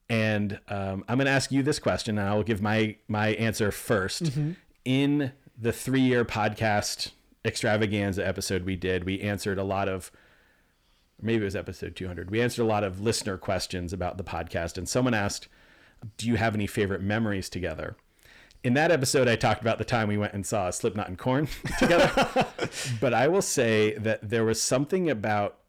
and um, i'm going to ask you this question and i will give my my answer first mm-hmm. in the three year podcast extravaganza episode we did we answered a lot of maybe it was episode 200 we answered a lot of listener questions about the podcast and someone asked do you have any favorite memories together in that episode i talked about the time we went and saw a slipknot and Corn together but i will say that there was something about